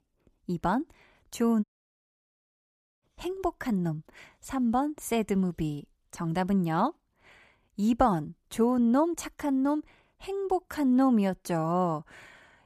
2번, 좋은 행복한 놈 3번, 새드무비 정답은요? 2번, 좋은 놈, 착한 놈, 행복한 놈이었죠.